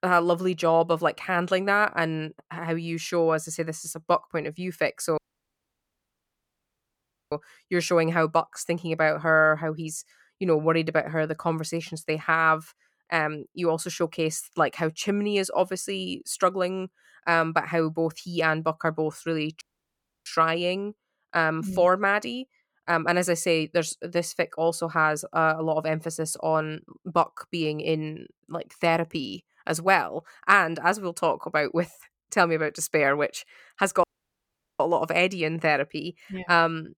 a uh, lovely job of like handling that and how you show, as I say, this is a Buck point of view fic. So you're showing how Buck's thinking about her, how he's, you know, worried about her, the conversations they have. Um, you also showcased like how Chimney is obviously struggling, um, but how both he and Buck are both really trying um, mm-hmm. for Maddie. Um, and as I say, there's this fic also has uh, a lot of emphasis on Buck being in like therapy as well. And as we'll talk about with Tell Me About Despair, which has got a lot of Eddie in therapy. Yeah. Um,